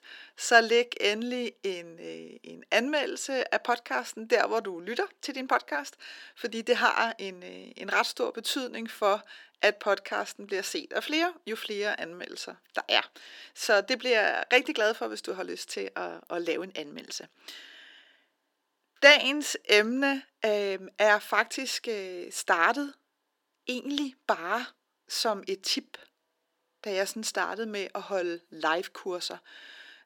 så læg endelig en, en anmeldelse af podcasten der, hvor du lytter til din podcast, fordi det har en, en ret stor betydning for, at podcasten bliver set af flere, jo flere anmeldelser der er. Så det bliver jeg rigtig glad for, hvis du har lyst til at, at lave en anmeldelse. Dagens emne øh, er faktisk øh, startet egentlig bare som et tip. Da jeg sådan startede med at holde live-kurser.